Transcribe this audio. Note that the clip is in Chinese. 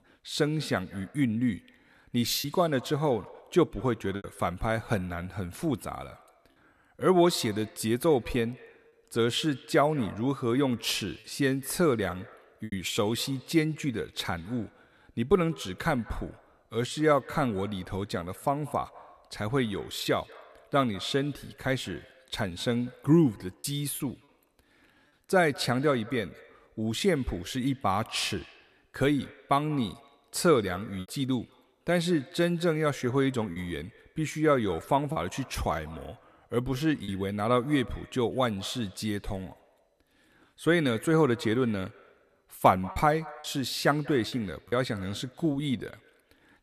、声响与韵律。你习惯了之后，就不会觉得反拍很难、很复杂了。而我写的节奏篇，则是教你如何用尺先测量与熟悉间距的产物。你不能只看谱，而是要看我里头讲的方法，才会有效，让你身体开始产生 groove 的激素。再强调一遍。五线谱是一把尺，可以帮你测量与记录，但是真正要学会一种语言，必须要有方法的去揣摩，而不是以为拿到乐谱就万事皆通所以呢，最后的结论呢，反拍是相对性的，不要想成是故意的